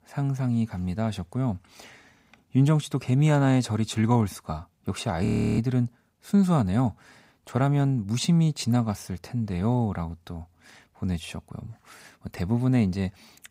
상상이 갑니다. 하셨고요. 윤정씨도 개미 하나의 절이 즐거울 수가 역시 아이들은 순수하네요. 저라면 무심히 지나갔을 텐데요. 라고 또 보내주셨고요. 뭐 대부분의 이제